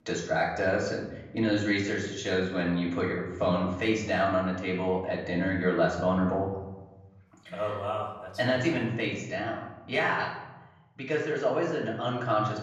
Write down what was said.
distract us. And you know, there's research that shows when you put your phone face down on a table at dinner, you're less vulnerable. Oh, wow. that's And amazing. that's even face down. Yeah. Because there's always an unconscious